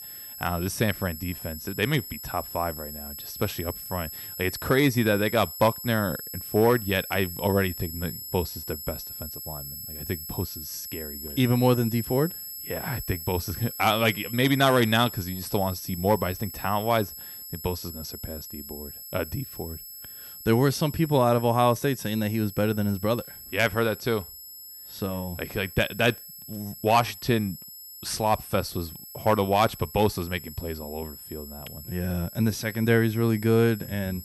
uh, the San Fran defense—they may be top five right now, just especially up front. Like, it's crazy that they got Buckner and Ford. Yet I have already think Post is their best defensive lineman. Like I think Post is scary good, even right more there. than D Ford. Yeah, I think Post is gonna, I, like maybe not right now because you just want to see more. But I think talent wise, they both is gonna surpass D Ford. Uh, D Ford. There were some people out of Ohio State saying that he was better than his brother. Yeah, I've heard that too. So like, like that that. Washington slop fest was hard to watch, but Bosa was making plays all over the field in that one. Yeah, and the secondary is really good, and